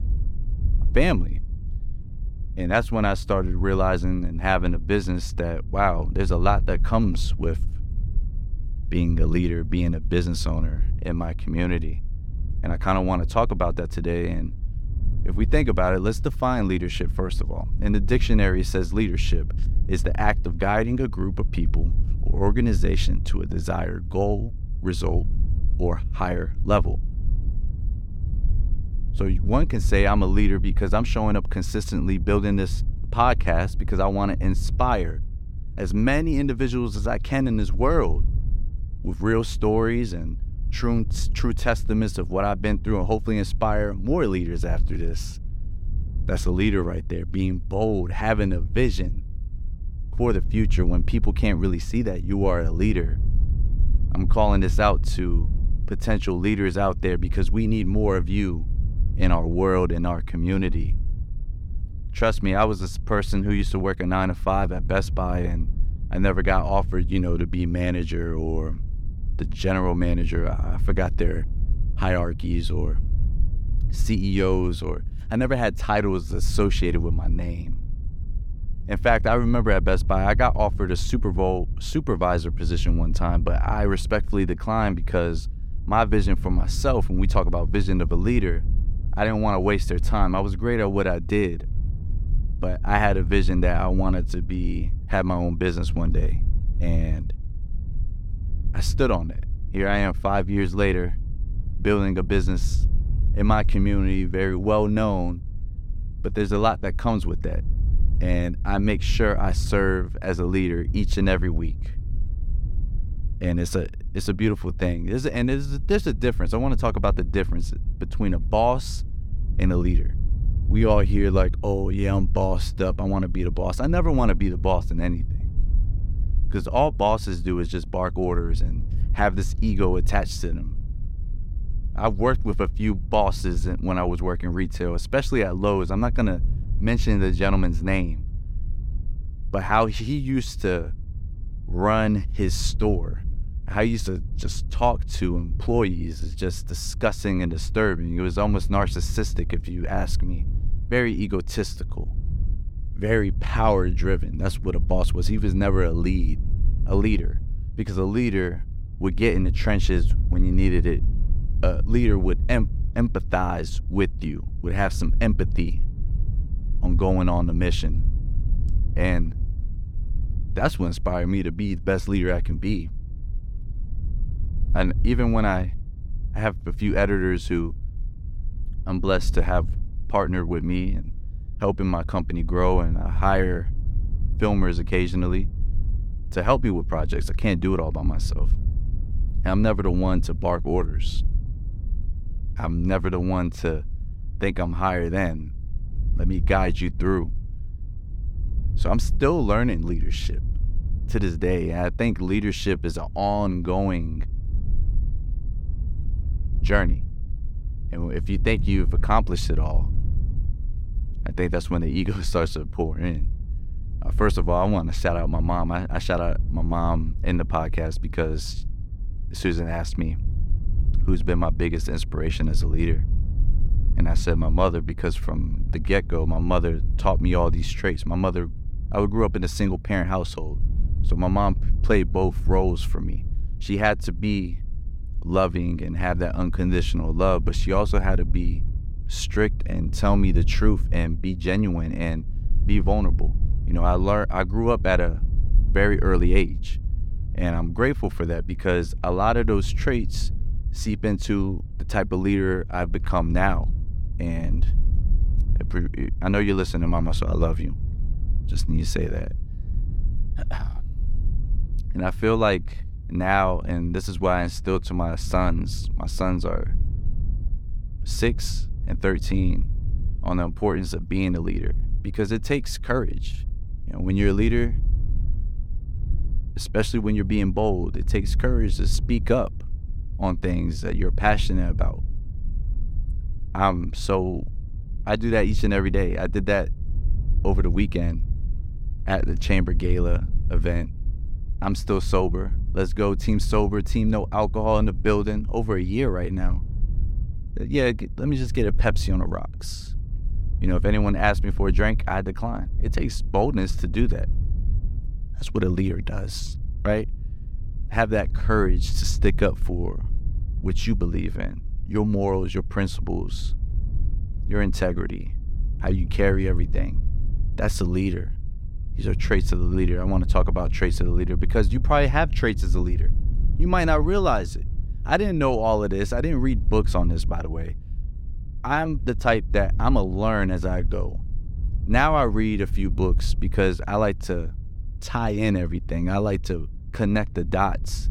my family and that's when i started realizing and having a business that wow there's a lot that comes with being a leader being a business owner in my community and i kind of want to talk about that today and if we think about it let's define leadership first of all in the dictionary it says leadership is the act of guiding a group of people or organization to a desired goal, result, or higher level. So one can say I'm a leader because I'm showing up consistently building this podcast because I want to inspire as many individuals as I can in this world with real stories and true true testaments of what I've been through and hopefully inspire more leaders after this. That's a leader right there, being bold, having a vision for the future when people can't really see that you are a leader. I'm calling this out to potential leaders out there because we need more of you in our world, in our community. Trust me, I was this person who used to work a nine-to-five at Best Buy and I never got offered, you know, to be manager or the general manager. I forgot their hierarchies or CEOs or I never had titles associated with my name. In fact, I remember at Best Buy I got offered a Super Bowl, supervisor position one time, but I respectfully declined because my vision for myself, when we talk about vision of a leader, I didn't want to waste their time. I was great at what I did, but I had a vision that I wanted to be have my own business one day and I stood on it. Here I am five years later, building a business in my community, very well known, but there's a lot that comes with that. And I make sure I serve as a leader each and every week, and it's a it's a beautiful thing. It's a, and it's a, there's a difference. I want to talk about the difference between a boss and a leader. We all hear like, "Oh, yeah, I'm bossed up. I want to be the boss. I never want to be the boss in anything, because all bosses do is just bark orders and have this ego attached to them." I've worked with a few bosses when I was working retail, especially at Lowe's. I'm not gonna mention the gentleman's name but how he used to run his store how he used to just talk to employees is just disgusting and disturbing it was almost narcissistic if you ask me very egotistical very power driven that's what a boss was he was never a lead a leader because a leader would get in the trenches when you needed it a leader would em- empathize with you would have some empathy on going on the mission. And that's what inspired me to be the best leader I can be. And even when I, I have a few editors who I'm blessed to have partnered with me and helping my company grow and I hire filmers occasionally to help me with projects, I can't do it all by myself. And I'm never the one to bark orders. I'm never the one to think I'm higher than. Let me guide you through. So I'm still learning leadership to this day. And I think leadership is an ongoing journey. And if you think you've accomplished it all, I think that's when the ego starts to pour in. Uh, first of all, I want to shout out my mom. I, I shout out my mom in the podcast because Susan asked me who's been my biggest inspiration as a leader and i said my mother because from the get go my mother taught me all these traits my mother i grew up in a single parent household so my mom played both roles for me she had to be loving and have that unconditional love but she also had to be strict and tell me the truth and be genuine and be vulnerable you know i learned i grew up at a very early age and i'm grateful for that because a lot of those traits seep into the type of leader i've become now and I know you're listening, Mama. So I love you. Just need to say that. And I feel like now, and this is why I instilled to my sons. My sons are six and thirteen on the importance of being a leader because it takes courage. And you know, when you're a leader, especially when you're being bold, it takes courage to speak up on things that you're passionate about. I'm um, so I do that each and every day. I did that over the weekend at the Chamber Gala event. I'm still sober. Let's go team sober, team no alcohol in the building over a year right now. Yeah, let me just get a Pepsi on the rocks. You know, if anyone asked me for a drink, I decline. It takes boldness to do that. That's what a leader does, right? Have that courage to stick up for what you believe in. Your morals, your principles, your integrity, how you carry everything. That's a leader. These are traits of the leader. I want to talk about traits of the leader because you probably have traits as a leader. You might not realize it. I didn't know all of this. I didn't read books on this, by the way. I'm the type that I'm going to learn as I go. Now I read a few books because I like to tie in everything, I like to connect the dots